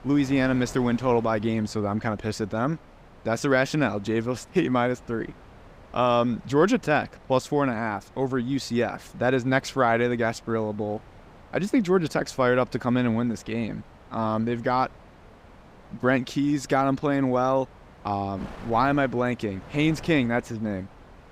Louisiana missed their win total by game, so I'm kind of pissed at them. That's the rationale. jayville State minus three. Um, Georgia Tech plus four and a half over UCF. That is next Friday, the Gasparilla Bowl. I just think Georgia Tech's fired up to come in and win this game. Um they've got Brent Keyes got him playing well. Um why am I blanking? Haynes King, that's his name.